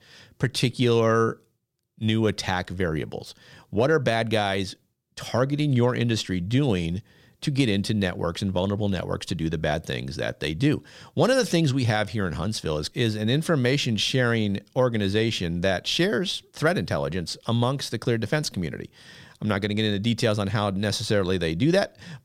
particular new attack variables. What are bad guys targeting your industry doing? To get into networks and vulnerable networks to do the bad things that they do. One of the things we have here in Huntsville is, is an information sharing organization that shares threat intelligence amongst the clear defense community. I'm not going to get into details on how necessarily they do that,